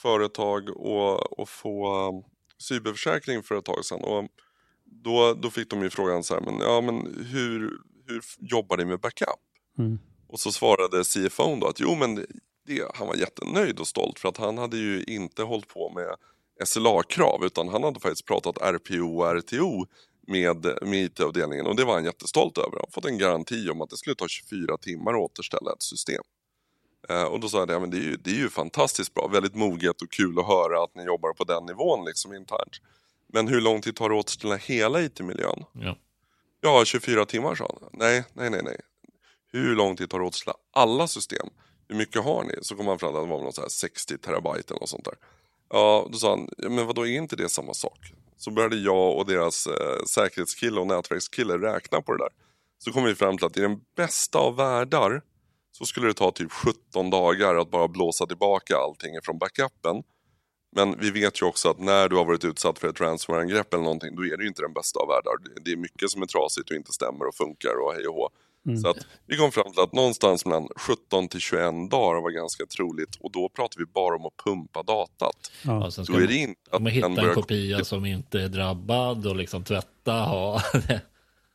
att få cyberförsäkring för ett tag sedan. Och då, då fick de ju frågan, så här, men, ja, men hur, hur jobbar ni med backup? Mm. Och så svarade CFON att jo, men det, han var jättenöjd och stolt för att han hade ju inte hållit på med SLA-krav utan han hade faktiskt pratat RPO och RTO med, med IT-avdelningen och det var han jättestolt över Han fått en garanti om att det skulle ta 24 timmar att återställa ett system eh, Och då sa jag det, är ju, det är ju fantastiskt bra, väldigt moget och kul att höra att ni jobbar på den nivån liksom internt Men hur lång tid tar det att återställa hela IT-miljön? Ja. ja, 24 timmar sa han Nej, nej, nej, nej. Hur lång tid tar det att återställa alla system? Hur mycket har ni? Så kom han fram till att det var någon så här 60 terabyte eller något sånt där Ja, då sa han, Men men då är inte det samma sak? Så började jag och deras eh, säkerhetskille och nätverkskille räkna på det där Så kom vi fram till att i den bästa av världar så skulle det ta typ 17 dagar att bara blåsa tillbaka allting från backupen Men vi vet ju också att när du har varit utsatt för ett ransomware eller någonting Då är det ju inte den bästa av världar Det är mycket som är trasigt och inte stämmer och funkar och hej och hå Mm. Så att, vi kom fram till att någonstans mellan 17 till 21 dagar var ganska troligt och då pratar vi bara om att pumpa datat. Ja, då är det inte att man hittar en kopia k- som inte är drabbad och liksom tvätta,